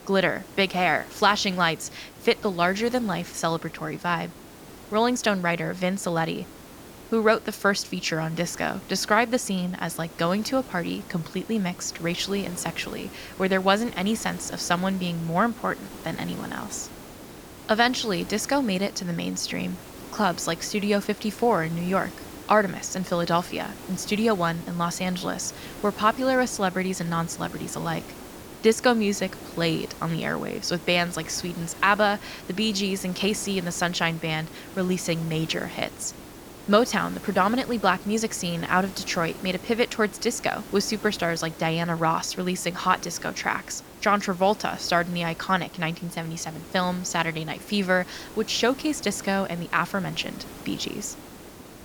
big hair, flashing lights—fit the larger-than-life celebratory vibe. Rolling Stone writer Vin Saletti— who wrote the first feature on Disco described the scene as like going to a party completely mixed racially and sexually, where there wasn't any sense of someone being more important than anyone else. Eventually, Disco made it to the mainstream. Clubs like Studio 54 in New York, Artemis in Philadelphia, and Studio One in Los Angeles were popular with celebrities and non celebrities alike. Disco music played on the airwaves, with bands like Sweden's ABBA, the Bee Gees, and KC and the Sunshine Band releasing major hits. Motown, the predominantly black music scene out of Detroit, made a pivot towards disco, with superstars like Diana Ross releasing hot disco tracks. John Travolta starred in the iconic 1977 film Saturday Night Fever, which showcased disco and the aforementioned Bee Gees.